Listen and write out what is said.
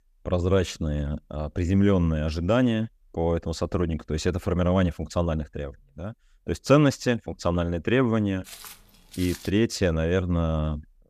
прозрачные, приземленные ожидания по этому сотруднику, то есть, это формирование функциональных требований, да. То есть ценности, функциональные требования. И третье, наверное,